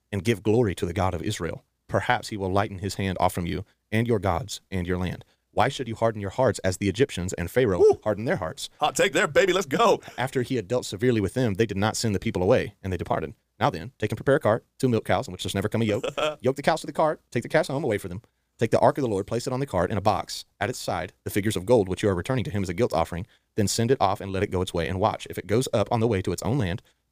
and give glory to the God of Israel, perhaps he will lighten his hand off from you and your gods and your land. Why should you harden your hearts as the Egyptians and Pharaoh harden their hearts? Hot take there, baby. Let's go. After he had dealt severely with them, they did not send the people away, and they departed. Now then, take and prepare a cart, two milk cows, in which there's never come a yoke. yoke the cows to the cart. Take the calves home away for them. Take the ark of the Lord, place it on the cart in a box. At its side, the figures of gold, which you are returning to him as a guilt offering. Then send it off and let it go its way. And watch, if it goes up on the way to its own land,